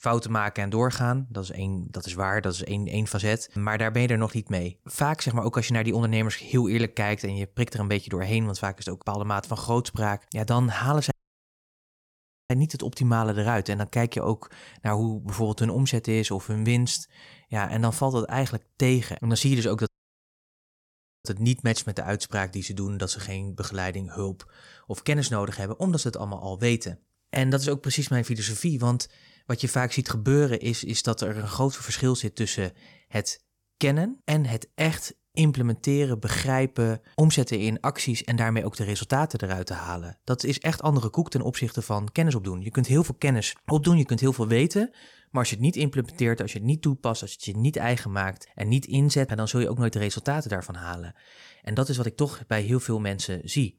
fouten maken en doorgaan. Dat is één, dat is waar, dat is één, één facet. Maar daar ben je er nog niet mee. Vaak zeg maar ook als je naar die ondernemers heel eerlijk kijkt. en je prikt er een beetje doorheen, want vaak is het ook bepaalde maat van grootspraak. ja, dan halen zij niet het optimale eruit. En dan kijk je ook naar hoe bijvoorbeeld hun omzet is. of hun winst. ja, en dan valt dat eigenlijk tegen. En dan zie je dus ook dat het niet matcht met de uitspraak die ze doen. dat ze geen begeleiding, hulp of kennis nodig hebben, omdat ze het allemaal al weten. En dat is ook precies mijn filosofie, want wat je vaak ziet gebeuren is, is dat er een groot verschil zit tussen het kennen en het echt implementeren, begrijpen, omzetten in acties en daarmee ook de resultaten eruit te halen. Dat is echt andere koek ten opzichte van kennis opdoen. Je kunt heel veel kennis opdoen, je kunt heel veel weten, maar als je het niet implementeert, als je het niet toepast, als je het je niet eigen maakt en niet inzet, dan zul je ook nooit de resultaten daarvan halen. En dat is wat ik toch bij heel veel mensen zie.